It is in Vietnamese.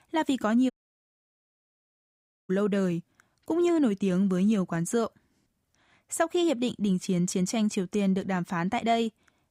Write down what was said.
là vì có nhiều lâu đời, cũng như nổi tiếng với nhiều quán rượu. Sau khi Hiệp định Đình chiến Chiến tranh Triều Tiên được đàm phán tại đây,